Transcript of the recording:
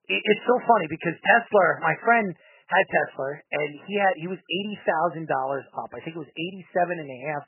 it's so funny because Tesla, my friend had Tesla and he had he was eighty thousand dollars up. I think it was eighty seven and a half